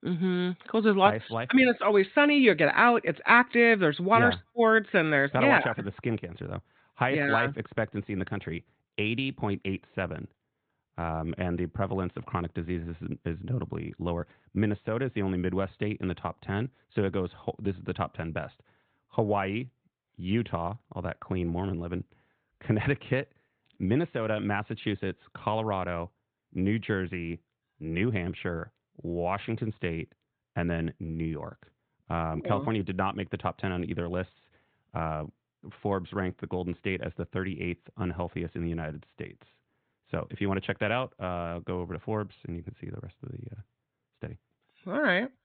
Mm hmm. Because cool, so there's lot... life I mean, it's always sunny. You get out, it's active. There's water yeah. sports, and there's. Gotta yeah. watch out for the skin cancer, though. Highest yeah. life expectancy in the country, 80.87. Um, and the prevalence of chronic diseases is, is notably lower. Minnesota is the only Midwest state in the top 10. So it goes, ho- this is the top 10 best. Hawaii, Utah, all that clean Mormon living. Connecticut, minnesota massachusetts colorado new jersey new hampshire washington state and then new york um, oh. california did not make the top 10 on either lists uh, forbes ranked the golden state as the 38th unhealthiest in the united states so if you want to check that out uh, go over to forbes and you can see the rest of the uh, study all right